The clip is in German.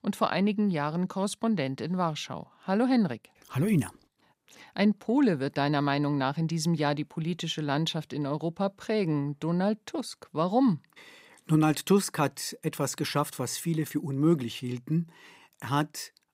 und vor einigen Jahren Korrespondent in Warschau. Hallo Henrik. Hallo Ina. Ein Pole wird deiner Meinung nach in diesem Jahr die politische Landschaft in Europa prägen. Donald Tusk. Warum? Donald Tusk hat etwas geschafft, was viele für unmöglich hielten. Er hat